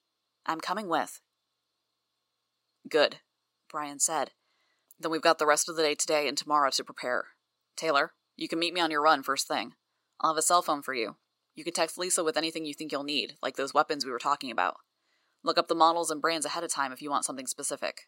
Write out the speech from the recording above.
I'm coming with. Good, Brian said. Then we've got the rest of the day today and tomorrow to prepare. Taylor, you can meet me on your run first thing. I'll have a cell phone for you. You can text Lisa with anything you think you'll need, like those weapons we were talking about. Look up the models and brands ahead of time if you want something specific.